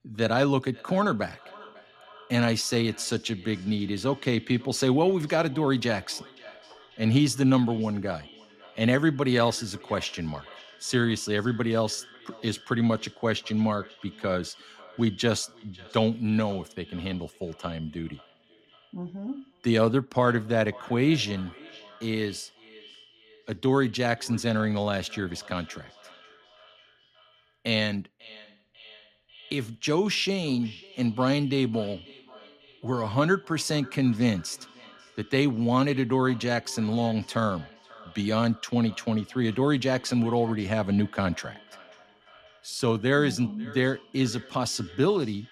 that I look at cornerback and I say it's such a big need is okay, people say, Well, we've got a Dory Jackson and he's the number one guy and everybody else is a question mark seriously everybody else pr- is pretty much a question mark because we just don't know if they can handle full-time duty mm-hmm. the other part of that equation is a dory jackson's entering the last year of his contract and if joe shane and brian dable were 100% convinced that they wanted a Dory Jackson long-term beyond 2023, a Dory Jackson would already have a new contract. So there is, mm-hmm. there is a possibility